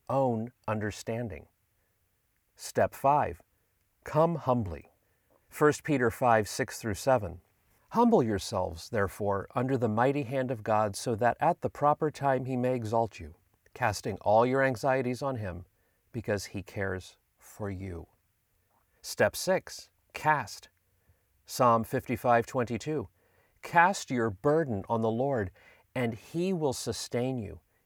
own understanding. Step five, come humbly. First Peter five, six through seven. Humble yourselves, therefore, under the mighty hand of God, so that at the proper time he may exalt you, casting all your anxieties on him, because he cares for you. Step six, cast Psalm fifty five twenty two. Cast your burden on the Lord, and He will sustain you.